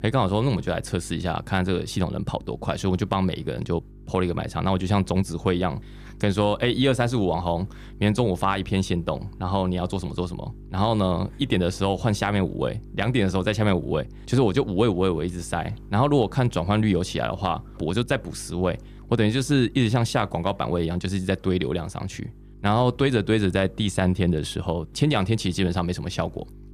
，刚好说那我们就来测试一下，看,看这个系统能跑多快，所以我就帮每一个人就泡了一个奶茶，那我就像总指挥一样。跟你说，哎，一二三四五网红，明天中午发一篇行动，然后你要做什么做什么，然后呢，一点的时候换下面五位，两点的时候再下面五位，就是我就五位五位我一直塞，然后如果看转换率有起来的话，我就再补十位，我等于就是一直像下广告版位一样，就是一直在堆流量上去，然后堆着堆着，在第三天的时候，前两天其实基本上没什么效果。